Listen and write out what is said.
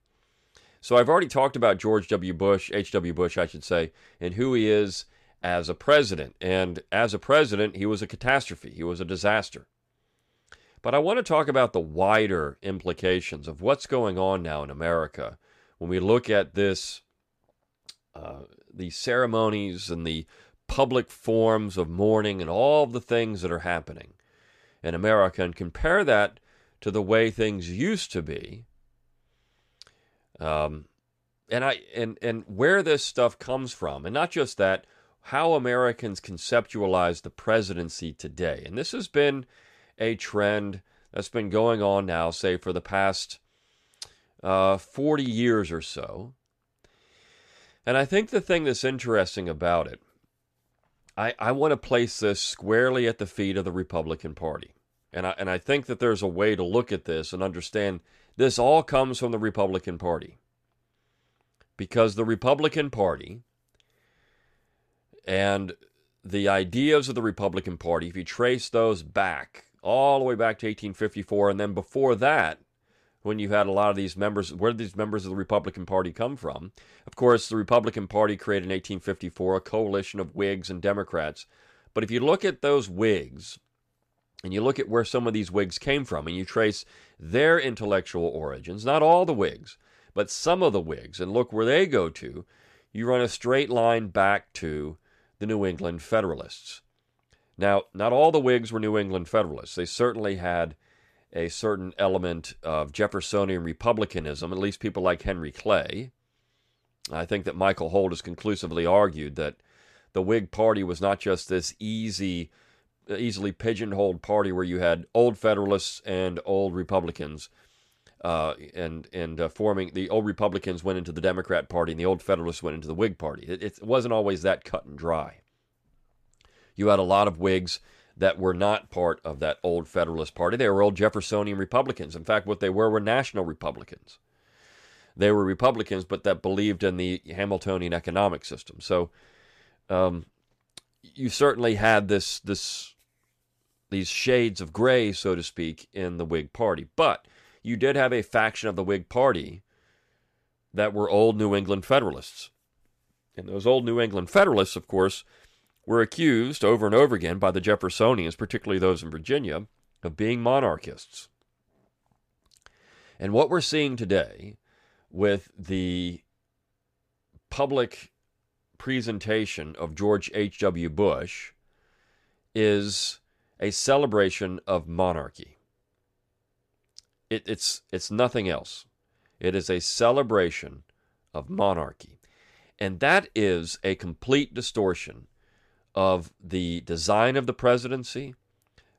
so i've already talked about george w. bush h.w. bush i should say and who he is as a president and as a president he was a catastrophe he was a disaster but I want to talk about the wider implications of what's going on now in America when we look at this, uh, the ceremonies and the public forms of mourning and all of the things that are happening in America and compare that to the way things used to be um, and, I, and, and where this stuff comes from. And not just that, how Americans conceptualize the presidency today. And this has been. A trend that's been going on now, say, for the past uh, 40 years or so. And I think the thing that's interesting about it, I, I want to place this squarely at the feet of the Republican Party. And I, and I think that there's a way to look at this and understand this all comes from the Republican Party. Because the Republican Party and the ideas of the Republican Party, if you trace those back, all the way back to 1854, and then before that, when you had a lot of these members, where did these members of the Republican Party come from? Of course, the Republican Party created in 1854 a coalition of Whigs and Democrats. But if you look at those Whigs, and you look at where some of these Whigs came from, and you trace their intellectual origins, not all the Whigs, but some of the Whigs, and look where they go to, you run a straight line back to the New England Federalists. Now, not all the Whigs were New England Federalists. They certainly had a certain element of Jeffersonian republicanism, at least people like Henry Clay. I think that Michael Holt has conclusively argued that the Whig Party was not just this easy, easily pigeonholed party where you had old Federalists and old Republicans, uh, and, and uh, forming the old Republicans went into the Democrat Party and the old Federalists went into the Whig Party. It, it wasn't always that cut and dry. You had a lot of Whigs that were not part of that old Federalist Party. They were old Jeffersonian Republicans. In fact, what they were were National Republicans. They were Republicans, but that believed in the Hamiltonian economic system. So, um, you certainly had this, this, these shades of gray, so to speak, in the Whig Party. But you did have a faction of the Whig Party that were old New England Federalists, and those old New England Federalists, of course. We're accused over and over again by the Jeffersonians, particularly those in Virginia, of being monarchists. And what we're seeing today with the public presentation of George H.W. Bush is a celebration of monarchy. It, it's, it's nothing else. It is a celebration of monarchy. And that is a complete distortion. Of the design of the presidency,